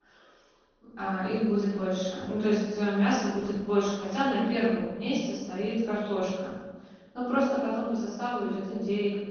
их будет больше. Ну, то есть мясо будет больше, хотя на первом месте стоит картошка. Ну, просто потом по составу идет индейка,